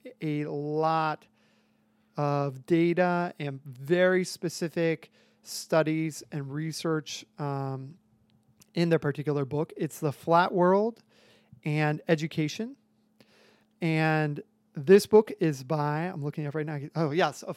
a lot of data and very specific studies and research um, in their particular book it's the flat world and education and this book is by I'm looking at right now. Oh yes, of